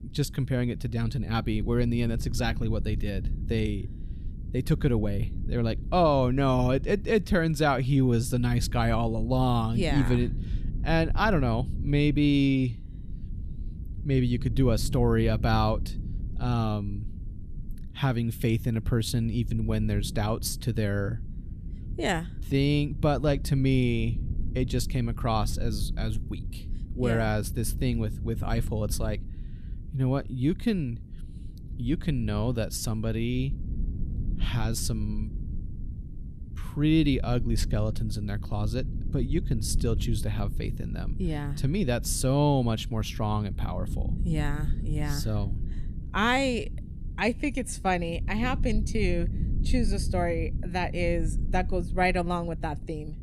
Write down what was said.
just comparing it to Downton Abbey, where in the end, that's exactly what they did. They they took it away. They were like, oh no, it it, it turns out he was the nice guy all along. Yeah. Even it, and I don't know. Maybe, maybe you could do a story about um, having faith in a person even when there's doubts to their yeah. thing. But like to me, it just came across as as weak. Whereas yeah. this thing with with Eiffel, it's like, you know what? You can you can know that somebody has some pretty ugly skeletons in their closet but you can still choose to have faith in them. Yeah. To me that's so much more strong and powerful. Yeah. Yeah. So I I think it's funny. I happen to choose a story that is that goes right along with that theme.